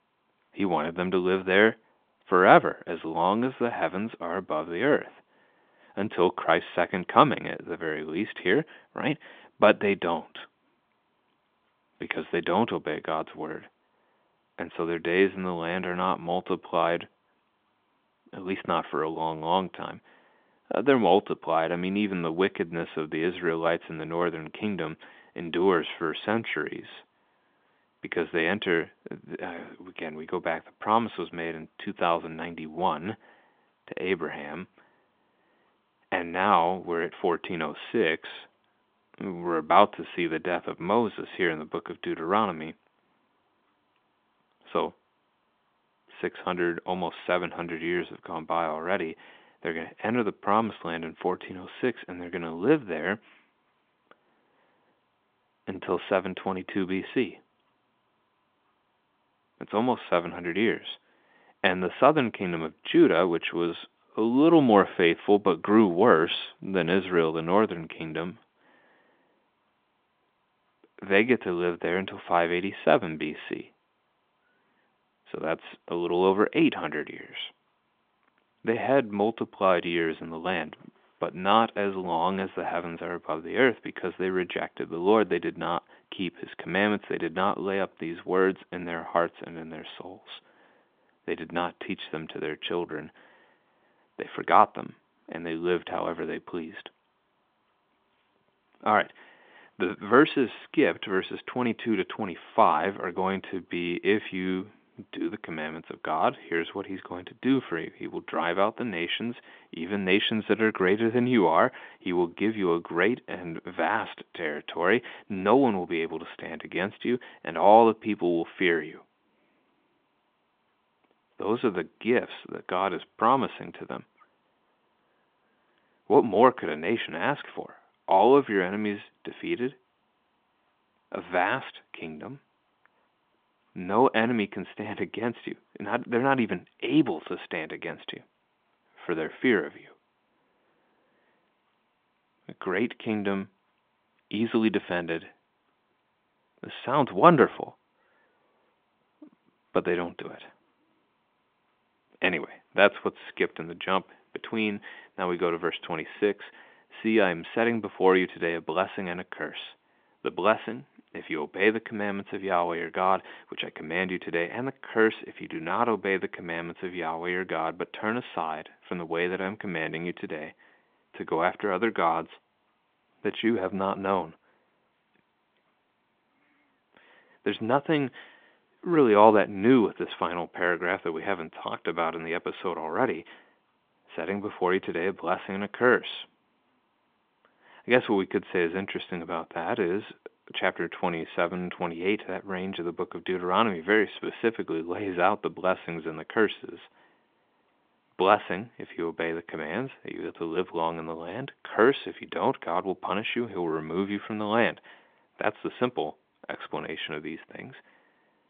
He wanted them to live there forever, as long as the heavens are above the earth. Until Christ's second coming, at the very least, here, right? But they don't. Because they don't obey God's word. And so their days in the land are not multiplied, at least not for a long, long time. Uh, they're multiplied. I mean, even the wickedness of the Israelites in the northern kingdom endures for centuries. Because they enter. Uh, again, we go back, the promise was made in 2091 to Abraham. And now we're at 1406. We're about to see the death of Moses here in the book of Deuteronomy. So, 600, almost 700 years have gone by already. They're going to enter the promised land in 1406 and they're going to live there until 722 BC. It's almost 700 years. And the southern kingdom of Judah, which was. A little more faithful, but grew worse than Israel, the northern kingdom, they get to live there until 587 BC. So that's a little over 800 years. They had multiplied years in the land, but not as long as the heavens are above the earth because they rejected the Lord. They did not keep his commandments. They did not lay up these words in their hearts and in their souls. They did not teach them to their children. They forgot them, and they lived however they pleased. All right. The verses skipped, verses 22 to 25, are going to be if you do the commandments of God, here's what he's going to do for you. He will drive out the nations, even nations that are greater than you are. He will give you a great and vast territory. No one will be able to stand against you, and all the people will fear you. Those are the gifts that God is promising to them. What more could a nation ask for? All of your enemies defeated? A vast kingdom? No enemy can stand against you, and they're, they're not even able to stand against you for their fear of you. A great kingdom easily defended. This sounds wonderful, but they don't do it. Anyway, that's what's skipped in the jump between. Now we go to verse 26. See, I am setting before you today a blessing and a curse. The blessing, if you obey the commandments of Yahweh your God, which I command you today, and the curse, if you do not obey the commandments of Yahweh your God, but turn aside from the way that I am commanding you today to go after other gods that you have not known. There's nothing Really all that new with this final paragraph that we haven't talked about in the episode already, setting before you today a blessing and a curse. I guess what we could say is interesting about that is chapter twenty seven twenty eight, that range of the book of Deuteronomy very specifically lays out the blessings and the curses. Blessing, if you obey the commands, that you get to live long in the land. Curse if you don't, God will punish you, He will remove you from the land. That's the simple explanation of these things.